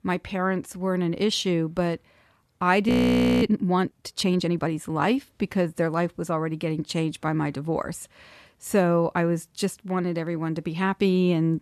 my parents weren't an issue, but I didn't want to change anybody's life because their life was already getting changed by my divorce so i was just wanted everyone to be happy and